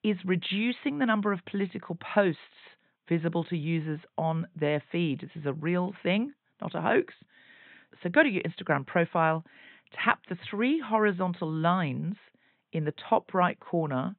is reducing the number of political posts visible to users on their feed. This is a real thing, not a hoax. So go to your Instagram profile, tap the three horizontal lines in the top right corner